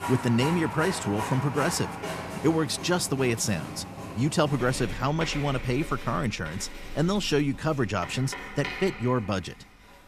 with the Name Your Price tool from Progressive. It works just the way it sounds. You tell Progressive how much you want to pay for car insurance, and they'll show you coverage options that fit your budget.